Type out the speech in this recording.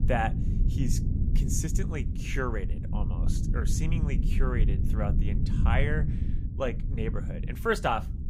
that he's consistently curated, almost or seemingly curated, throughout the entire like neighborhood. And first off,